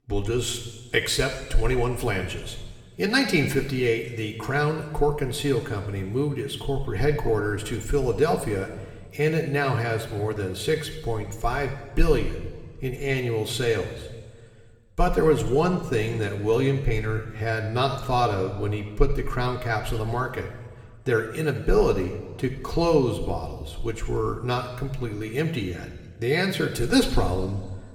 we'll just accept 21 flanges. In 1958, the Crown Cork and Seal Company moved its corporate headquarters to Philadelphia and it now has more than 6.5 billion in annual sales. but there was one thing that william painter had not thought of when he put the crown caps on the market their inability to close bottles which were not completely empty yet. the answer to this problem